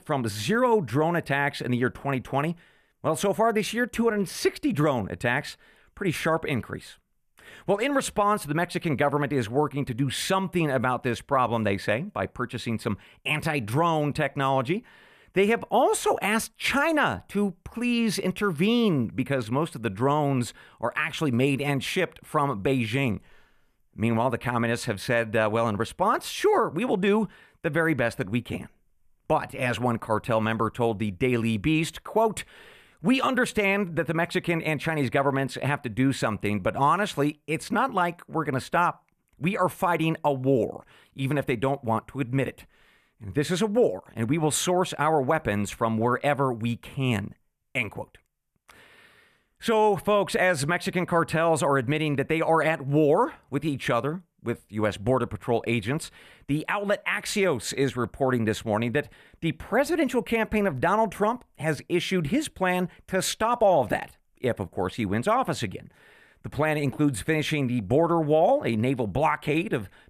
from zero drone attacks in the year 2020, well, so far this year, 260 drone attacks, pretty sharp increase. Well, in response, the Mexican government is working to do something about this problem, they say, by purchasing some anti drone technology they have also asked china to please intervene because most of the drones are actually made and shipped from beijing meanwhile the communists have said uh, well in response sure we will do the very best that we can but as one cartel member told the daily beast quote we understand that the mexican and chinese governments have to do something but honestly it's not like we're going to stop we are fighting a war even if they don't want to admit it this is a war, and we will source our weapons from wherever we can. End quote. So, folks, as Mexican cartels are admitting that they are at war with each other, with U.S. Border Patrol agents, the outlet Axios is reporting this morning that the presidential campaign of Donald Trump has issued his plan to stop all of that, if of course he wins office again. The plan includes finishing the border wall, a naval blockade of